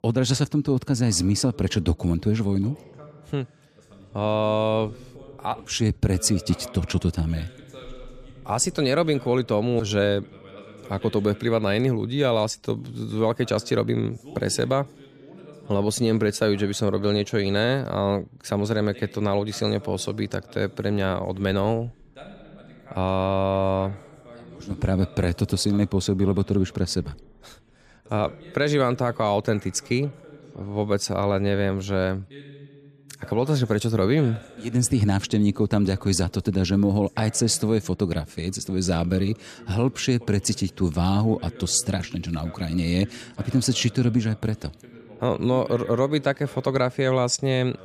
Odraža sa v tomto odkaze aj zmysel, prečo dokumentuješ vojnu? Hm. Uh, a... Hĺbšie precítiť to, čo to tam je. Asi to nerobím kvôli tomu, že ako to bude vplyvať na iných ľudí, ale asi to z veľkej časti robím pre seba, lebo si neviem predstaviť, že by som robil niečo iné. A samozrejme, keď to na ľudí silne pôsobí, tak to je pre mňa odmenou. A, A možno práve preto to silne pôsobí, lebo to robíš pre seba. A prežívam to ako autenticky. Vôbec ale neviem, že. Ako to, že prečo to robím? Jeden z tých návštevníkov tam ďakuje za to, teda, že mohol aj cez tvoje fotografie, cez tvoje zábery, hĺbšie precítiť tú váhu a to strašné, čo na Ukrajine je. A pýtam sa, či to robíš aj preto? No, no robiť také fotografie vlastne,